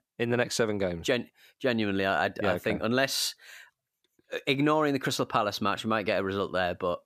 in the next seven games. Gen- genuinely, I, I, yeah, I okay. think unless ignoring the Crystal Palace match, we might get a result there, but.